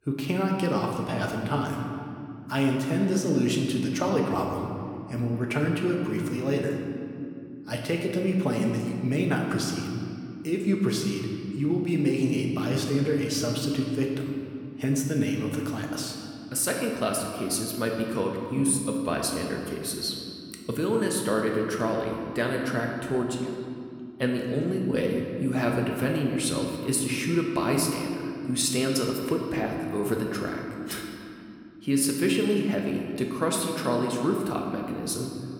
who cannot get off the path in time. I intend this allusion to the trolley problem, and will return to it briefly later. I take it to be plain that you may not proceed. If you proceed, you will be making a bystander a substitute victim, hence the name of the class. A second class of cases might be called use of bystander cases. A villain has started a trolley down a track towards you. And the only way you have of defending yourself is to shoot a bystander who stands on a footpath over the track. he is sufficiently heavy to crush the trolley's rooftop mechanism